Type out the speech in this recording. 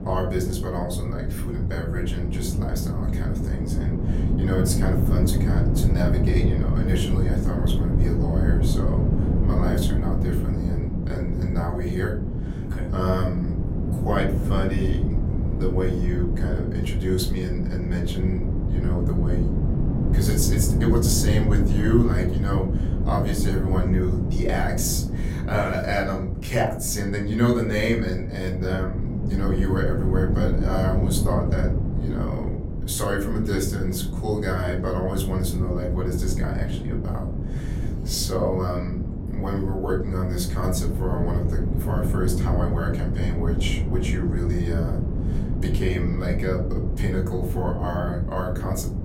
our business but also like food and beverage and just lifestyle kind of things and you know it's kind of fun to kind to navigate, you know. Initially I thought I was going to be a lawyer, so my life turned out differently and and and now we're here. Okay. Um quite funny the way you kind of introduced me and and mentioned, you know, the way Cause it's it's it was the same with you, like you know. Obviously, everyone knew the acts, uh, Adam Katz, and then you know the name, and and um, you know you were everywhere. But I always thought that you know, sorry from a distance, cool guy, but always wanted to know like, what is this guy actually about? So um, when we were working on this concept for one of the for our first How I Wear Campaign, which which you really uh, became like a, a pinnacle for our our concept